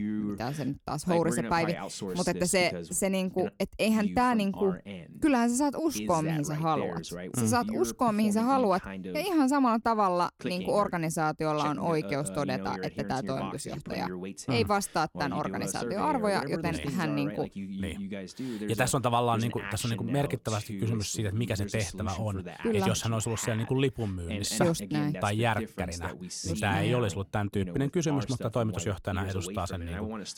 mitä se nyt taas houri se Päivi. Mutta että se, se niinku, et eihän tämä niinku, kyllähän sä saat uskoa, mihin sä haluat. se mm. Sä saat uskoa, mihin sä haluat. Ja ihan samalla tavalla niinku organisaatiolla on oikeus todeta, että tämä toimitusjohtaja ei vastaa tämän arvoja joten niin. hän niin kuin... Niin. Ja tässä on tavallaan niin kuin, tässä on niin kuin merkittävästi kysymys siitä, että mikä se tehtävä on. Että jos hän olisi ollut siellä niin lipunmyynnissä tai järkkärinä, niin Just tämä näin. ei olisi ollut tämän tyyppinen kysymys, mutta toimitusjohtajana edustaa sen niin kuin,